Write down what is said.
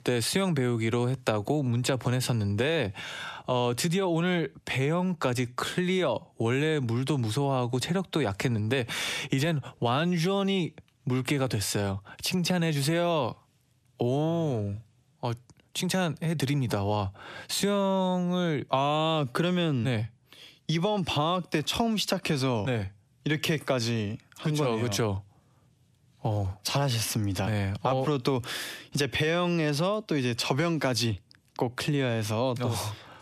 수영 배우기로 했다고 문자 보냈었는데, 어, 드디어 오늘 배영까지 클리어. 원래 물도 무서워하고 체력도 약했는데, 이젠 완전히 물개가 됐어요. 칭찬해주세요. 오. 칭찬해 드립니다 와 수영을 아 그러면 네. 이번 방학 때 처음 시작해서 네. 이렇게까지 한 거죠. 그렇 어, 잘하셨습니다. 네. 어. 앞으로 또 이제 배영에서 또 이제 접병까지꼭 클리어해서